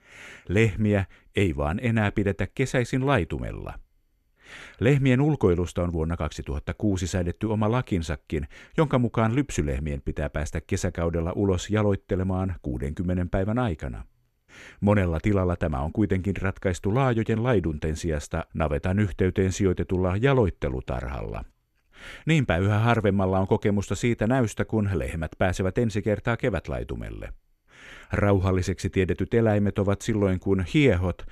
Lehmiä ei vaan enää pidetä kesäisin laitumella. Lehmien ulkoilusta on vuonna 2006 säädetty oma lakinsakin, jonka mukaan lypsylehmien pitää päästä kesäkaudella ulos jaloittelemaan 60 päivän aikana. Monella tilalla tämä on kuitenkin ratkaistu laajojen laidunten sijasta navetan yhteyteen sijoitetulla jaloittelutarhalla. Niinpä yhä harvemmalla on kokemusta siitä näystä, kun lehmät pääsevät ensi kertaa kevätlaitumelle. Rauhalliseksi tiedetyt eläimet ovat silloin, kun hiehot